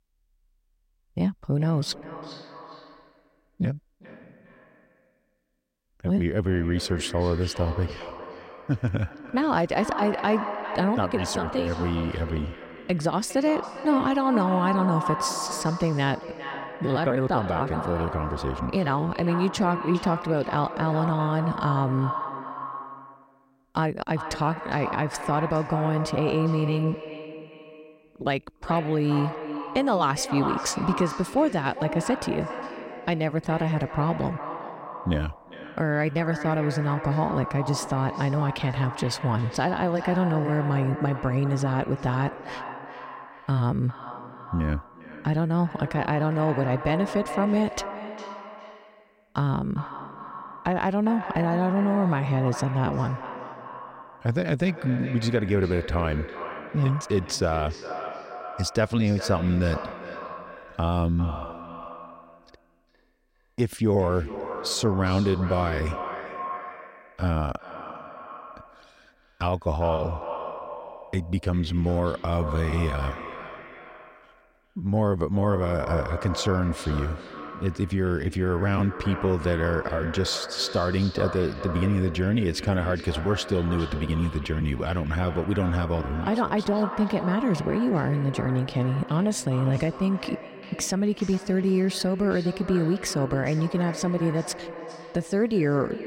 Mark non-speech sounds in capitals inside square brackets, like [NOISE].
yeah, who knows? Yeah, have we have we researched all of this topic? [LAUGHS] no, I I I, I don't not think it's something have we have we exhausted it? No, I don't know. I don't know if it's something that you we'll come back in further conversation. You know, yeah. I mean, you talked you talked about al anon um. I I've talked I have thought about going to AA meeting, like probably in the last few weeks. Because before that, like I said to you, I never thought I had a problem. Yeah. Or I never thought I was an alcoholic. I just thought I know I can't have just one. So I I like I don't know where my my brain is at with that. Um. Yeah. I don't know. Like I, I don't know would I benefit from it. Um, I I don't know. I I don't know where my head is on that one. I think I think we just got to give it a bit of time. Yeah. it's it's, uh, it's definitely something that, um, if you're surrounded by uh, alcohol, it becomes more of a uh, more of a, more of, a, more of a, a concern for you if you're if you're around people that are are just starting to at the the beginning of the journey it's kind of hard cuz we're still new at the beginning of the journey i don't have but we don't have all the resources. i don't i don't think it matters where you are in the journey kenny honestly yeah. like i think somebody could be 30 years sober or they could be a week sober and you can have somebody that's the 30 year